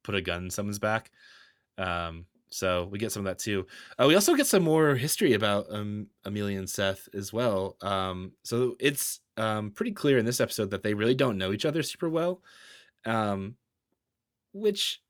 put a gun in someone's back um so we get some of that too uh, we also get some more history about um amelia and seth as well um so it's um pretty clear in this episode that they really don't know each other super well um which